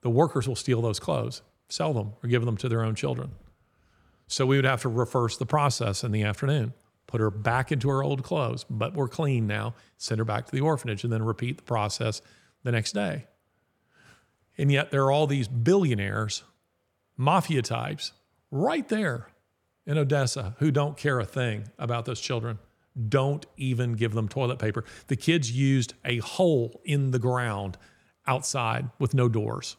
The workers will steal those clothes, sell them, or give them to their own children. So we would have to reverse the process in the afternoon, put her back into her old clothes, but we're clean now, send her back to the orphanage, and then repeat the process the next day. And yet, there are all these billionaires, mafia types, right there in Odessa who don't care a thing about those children, don't even give them toilet paper. The kids used a hole in the ground outside with no doors.